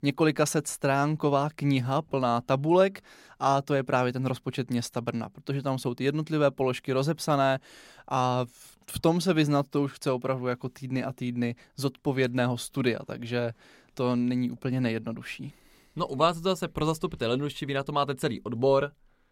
několika set stránková kniha plná tabulek a to je právě ten rozpočet města Brna, protože tam jsou ty jednotlivé položky rozepsané a v tom se vyznat to už chce opravdu jako týdny a týdny z odpovědného studia, takže to není úplně nejjednodušší. No u vás to zase pro zastupitel jednodušší, vy na to máte celý odbor,